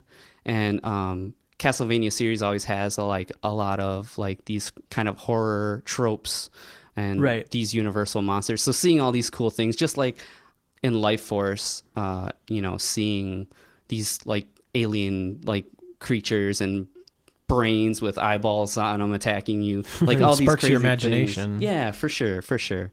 and um, Castlevania series always has a, like a lot of like these kind of horror tropes and right. these universal monsters. So seeing all these cool things, just like in Life Force, uh, you know, seeing these like alien like creatures and brains with eyeballs on them attacking you like it all these sparks your imagination things. yeah for sure for sure